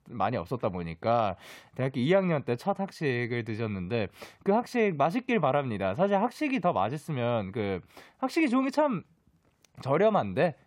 많이 없었다 보니까 대학교 2학년 때첫 학식을 드셨는데 그 학식 맛있길 바랍니다 사실 학식이 더 맛있으면 그 학식이 좋은 게참 저렴한데